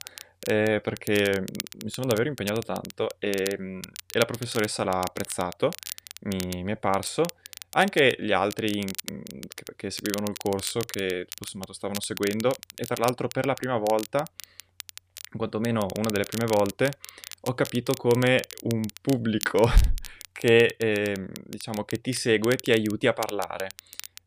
Eh, perché mi sono davvero impegnato tanto e, e la professoressa l'ha apprezzato mi, mi è parso anche gli altri in, che, che seguivano il corso che tutto sommato stavano seguendo e tra l'altro per la prima volta quantomeno una delle prime volte ho capito come un pubblico che eh, diciamo che ti segue ti aiuti a parlare